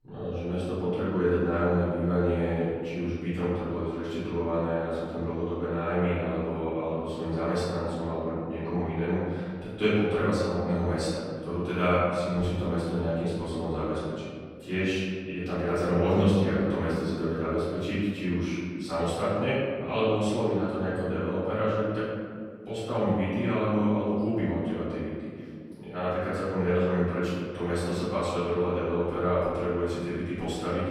že mesto potrebuje dať nájomné bývanie, či už bytom, ktoré boli zreštituované a sú tam dlhodobé nájmy, alebo, alebo svojim zamestnancom, alebo niekomu inému, tak to je potreba samotného mesta, ktorú teda si musí to mesto nejakým spôsobom zabezpečiť. Tiež je tam viacero možností, ako to mesto si to vie zabezpečiť, či už samostatne, alebo osloví na to nejakého developera, že tak postav mi byty, alebo, alebo kúpim od teba tie byty. Ja napríklad celkom nerozumiem, prečo to mesto sa pasuje do role developera a potrebuje si tie byty postaviť,